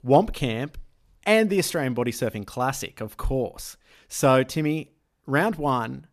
Womp Camp and the Australian Body Surfing Classic, of course. So, Timmy, round one,